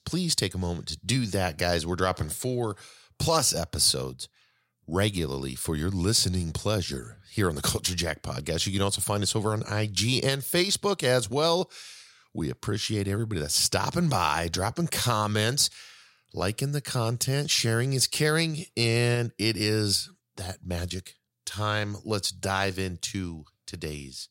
please take a moment to do that, guys. We're dropping four plus episodes regularly for your listening pleasure here on the Culture Jack podcast. You can also find us over on IG and Facebook as well. We appreciate everybody that's stopping by, dropping comments, liking the content, sharing is caring, and it is that magic time. Let's dive into today's